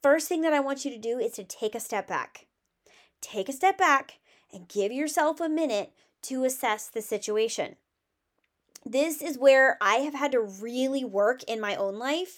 first thing that I want you to do is to take a step back. Take a step back and give yourself a minute to assess the situation. This is where I have had to really work in my own life.